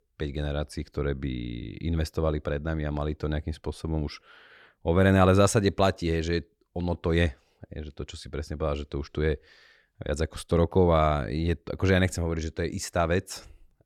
5 generácií, ktoré by investovali pred nami a mali to nejakým spôsobom už overené, ale v zásade platí, že ono to je. že to, čo si presne povedal, že to už tu je viac ako 100 rokov a je, to, akože ja nechcem hovoriť, že to je istá vec,